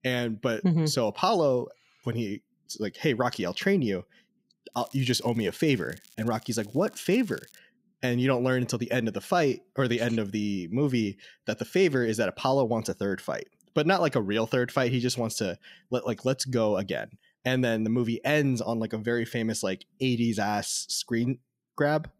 And, but mm-hmm. so Apollo, when he's like, hey, Rocky, I'll train you, I'll, you just owe me a favor. And Rocky's like, what favor? And you don't learn until the end of the fight or the end of the movie that the favor is that Apollo wants a third fight, but not like a real third fight. He just wants to let, like, let's go again. And then the movie ends on like a very famous like 80s ass screen grab